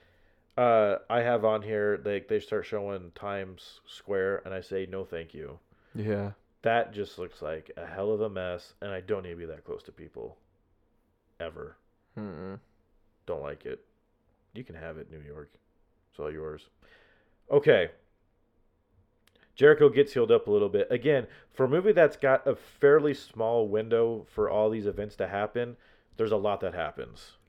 uh, I have on here they they start showing Times Square and I say no thank you. Yeah. That just looks like a hell of a mess, and I don't need to be that close to people. Ever. Mm-mm. Don't like it. You can have it, New York. It's all yours. Okay. Jericho gets healed up a little bit. Again, for a movie that's got a fairly small window for all these events to happen. There's a lot that happens.